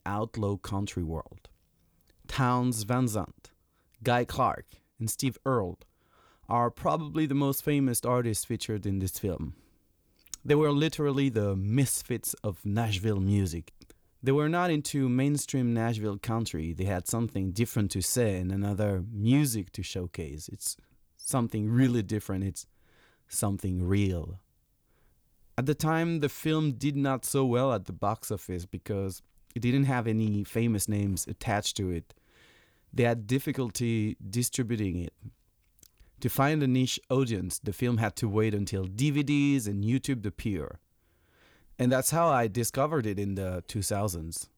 outlaw country world. Towns Van Zant, Guy Clark, and Steve Earle are probably the most famous artists featured in this film. They were literally the misfits of Nashville music. They were not into mainstream Nashville country. They had something different to say and another music to showcase. It's something really different. It's something real. At the time, the film did not so well at the box office because it didn't have any famous names attached to it. They had difficulty distributing it. To find a niche audience, the film had to wait until DVDs and YouTube appeared. And that's how I discovered it in the 2000s